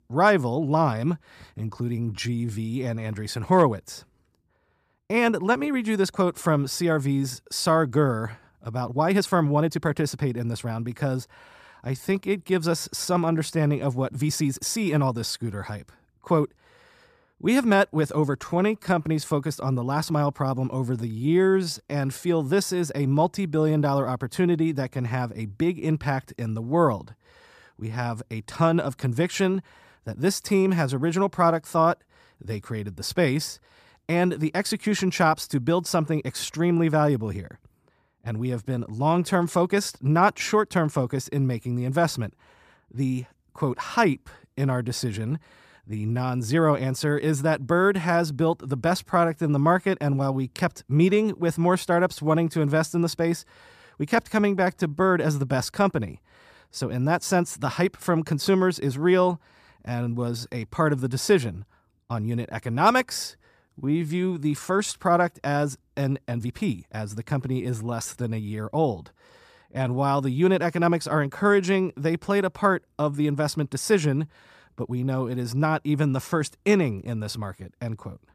rival, Lime, including GV and Andreessen Horowitz. And let me read you this quote from CRV's Sargur about why his firm wanted to participate in this round because I think it gives us some understanding of what VCs see in all this scooter hype. Quote, we have met with over 20 companies focused on the last mile problem over the years and feel this is a multi billion dollar opportunity that can have a big impact in the world. We have a ton of conviction that this team has original product thought, they created the space, and the execution chops to build something extremely valuable here. And we have been long term focused, not short term focused in making the investment. The quote hype in our decision. The non zero answer is that Bird has built the best product in the market. And while we kept meeting with more startups wanting to invest in the space, we kept coming back to Bird as the best company. So, in that sense, the hype from consumers is real and was a part of the decision. On unit economics, we view the first product as an MVP, as the company is less than a year old. And while the unit economics are encouraging, they played a part of the investment decision. But we know it is not even the first inning in this market. end quote.